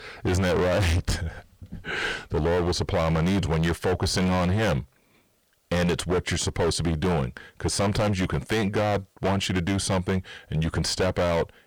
isn't that right? the Lord will supply my needs when you're focusing on him. And it's what you're supposed to be doing cuz sometimes you can think God wants you to do something and you can step out